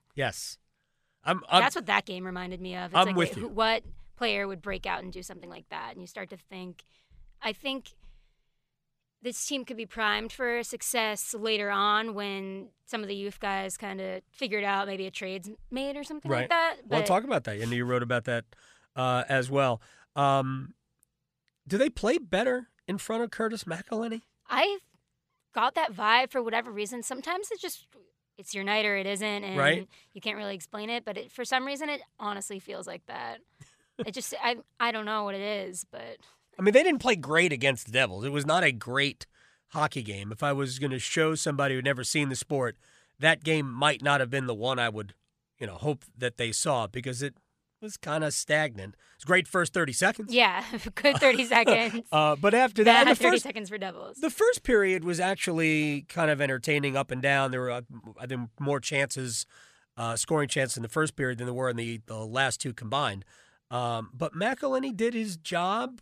Yes. I'm, I'm, that's what that game reminded me of. It's I'm like, with What you. player would break out and do something like that? And you start to think, I think. This team could be primed for success later on when some of the youth guys kind of figured out maybe a trades made or something right. like that. We'll but... talk about that. I know you wrote about that uh, as well. Um, do they play better in front of Curtis McIlhenny? I got that vibe for whatever reason. Sometimes it's just—it's your night or it isn't, and right? you can't really explain it. But it, for some reason, it honestly feels like that. it just I, I don't know what it is, but. I mean, they didn't play great against the Devils. It was not a great hockey game. If I was going to show somebody who'd never seen the sport, that game might not have been the one I would, you know, hope that they saw because it was kind of stagnant. It's great first thirty seconds. Yeah, good thirty seconds. uh, but after they that, the 30 first thirty seconds for Devils. The first period was actually kind of entertaining, up and down. There were, think, uh, more chances, uh, scoring chances in the first period than there were in the, the last two combined. Um, but McIlhenny did his job,